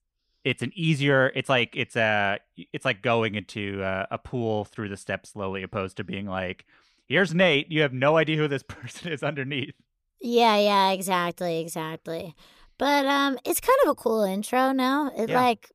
it's an easier it's like it's a it's like going into a, a pool through the steps slowly opposed to being like here's Nate you have no idea who this person is underneath. Yeah, yeah, exactly, exactly. But um it's kind of a cool intro, now. It yeah. like